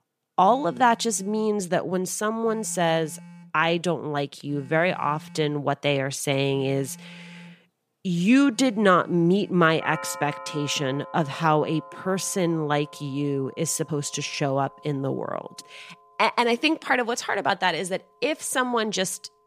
All of that just means that when someone says, I don't like you, very often what they are saying is, you did not meet my expectation of how a person like you is supposed to show up in the world. And I think part of what's hard about that is that if someone just